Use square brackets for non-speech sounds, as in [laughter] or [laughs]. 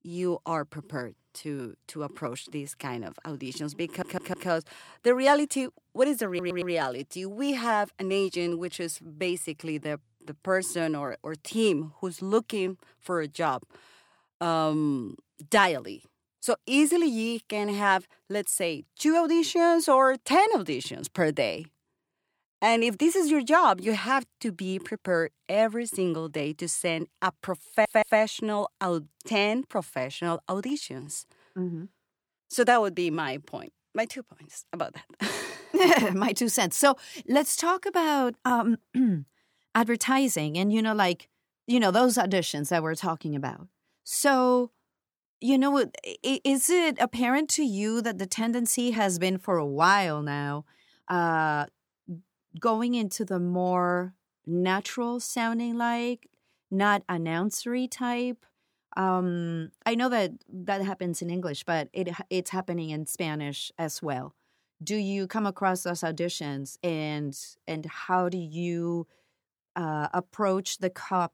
you are prepared to to approach these kind of auditions because the reality what is the reality we have an agent which is basically the the person or or team who's looking for a job um daily, so easily you can have let's say two auditions or ten auditions per day, and if this is your job, you have to be prepared every single day to send a professional out al- ten professional auditions mm-hmm. so that would be my point my two points about that [laughs] [laughs] my two cents so let's talk about um [clears throat] advertising and you know like you know those auditions that we're talking about so, you know, is it apparent to you that the tendency has been for a while now, uh, going into the more natural sounding like, not announcery type? um, i know that that happens in english, but it it's happening in spanish as well. do you come across those auditions and, and how do you, uh, approach the